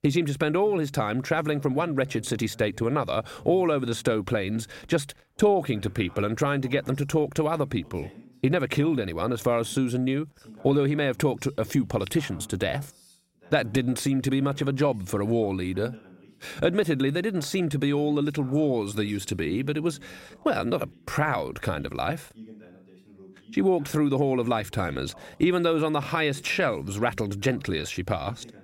He seemed to spend all his time travelling from one wretched city state to another, all over the Stowe Plains, just talking to people and trying to get them to talk to other people. He'd never killed anyone, as far as Susan knew, although he may have talked to a few politicians to death. That didn't seem to be much of a job for a war leader. Admittedly, they didn't seem to be all the little wars they used to be, but it was, well, not a proud kind of life. She walked through the hall of lifetimers, even those on the highest shelves rattled gently as she passed.